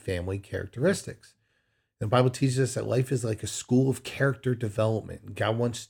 family characteristics the bible teaches us that life is like a school of character development god wants